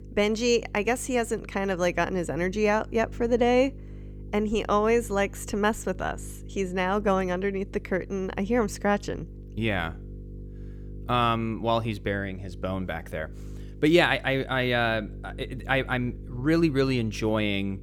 Benji, I guess he hasn't kind of like gotten his energy out yet for the day, and he always likes to mess with us. He's now going underneath the curtain. I hear him scratching. Yeah, um, while well, he's burying his bone back there. But yeah, I, I, I, uh, I I'm really, really enjoying